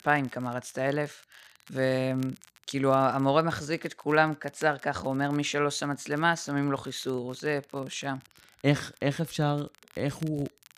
כמה רצת אלף, וכאילו המורה מחזיק את כולם קצר, ככה אומר מי שלא שם מצלמה, שמים לו חיסור זה, פה, שם. איך, איך אפשר, איך הוא